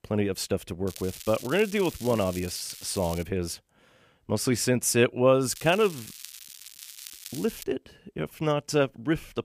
Plenty of stuff to work with. But we're gonna deal with one obvious song of his, mostly since it was kind of lifted, if not uh, riffed